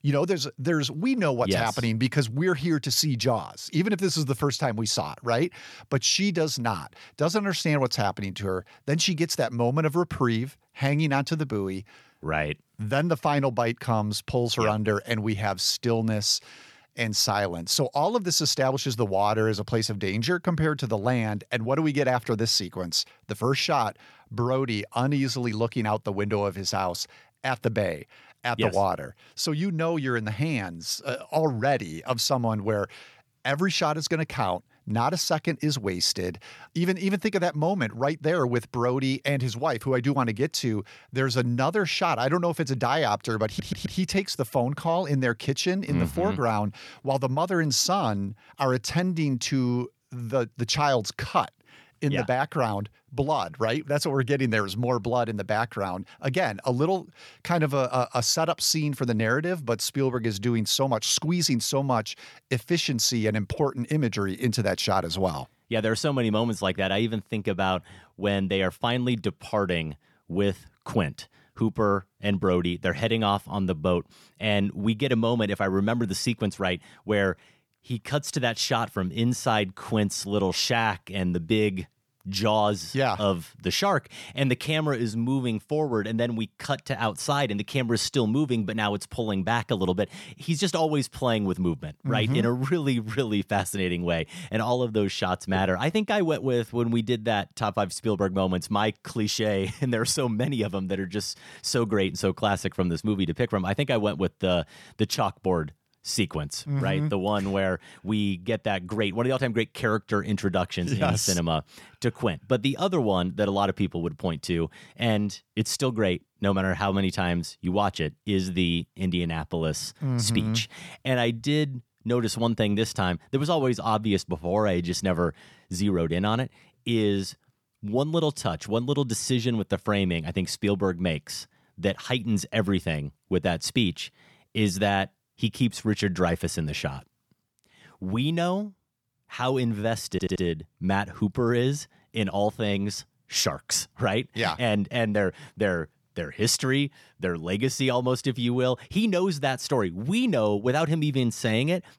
You know, there's, there's, we know what's yes. happening because we're here to see Jaws, even if this is the first time we saw it, right? But she does not, doesn't understand what's happening to her. Then she gets that moment of reprieve, hanging onto the buoy. Right. Then the final bite comes, pulls her yeah. under, and we have stillness and silence. So all of this establishes the water as a place of danger compared to the land. And what do we get after this sequence? The first shot Brody uneasily looking out the window of his house at the bay at yes. the water. So you know you're in the hands uh, already of someone where every shot is going to count, not a second is wasted. Even even think of that moment right there with Brody and his wife who I do want to get to, there's another shot. I don't know if it's a diopter, but he takes the phone call in their kitchen in mm-hmm. the foreground while the mother and son are attending to the the child's cut. In yeah. the background, blood, right? That's what we're getting there is more blood in the background. Again, a little kind of a, a, a setup scene for the narrative, but Spielberg is doing so much, squeezing so much efficiency and important imagery into that shot as well. Yeah, there are so many moments like that. I even think about when they are finally departing with Quint, Hooper, and Brody. They're heading off on the boat. And we get a moment, if I remember the sequence right, where he cuts to that shot from inside Quint's little shack and the big jaws yeah. of the shark, and the camera is moving forward. And then we cut to outside, and the camera is still moving, but now it's pulling back a little bit. He's just always playing with movement, right? Mm-hmm. In a really, really fascinating way. And all of those shots matter. I think I went with when we did that top five Spielberg moments, my cliche, and there are so many of them that are just so great and so classic from this movie to pick from. I think I went with the, the chalkboard. Sequence mm-hmm. right, the one where we get that great one of the all-time great character introductions yes. in cinema to Quint, but the other one that a lot of people would point to, and it's still great no matter how many times you watch it, is the Indianapolis mm-hmm. speech. And I did notice one thing this time; there was always obvious before, I just never zeroed in on it. Is one little touch, one little decision with the framing. I think Spielberg makes that heightens everything with that speech. Is that he keeps Richard Dreyfuss in the shot. We know how invested Matt Hooper is in all things sharks, right? Yeah, and and their their their history, their legacy, almost if you will. He knows that story. We know without him even saying it